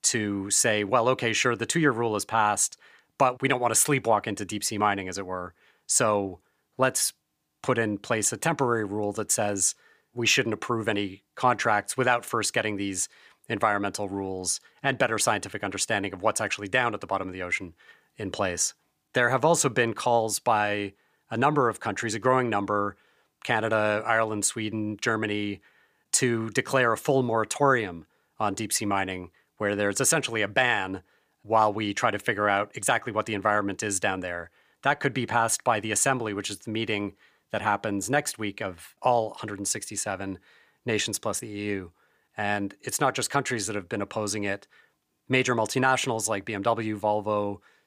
to say, well, okay, sure, the two year rule is passed, but we don't want to sleepwalk into deep sea mining, as it were. So let's put in place a temporary rule that says we shouldn't approve any contracts without first getting these. Environmental rules and better scientific understanding of what's actually down at the bottom of the ocean in place. There have also been calls by a number of countries, a growing number Canada, Ireland, Sweden, Germany to declare a full moratorium on deep sea mining, where there's essentially a ban while we try to figure out exactly what the environment is down there. That could be passed by the assembly, which is the meeting that happens next week of all 167 nations plus the EU. And it's not just countries that have been opposing it. Major multinationals like BMW, Volvo,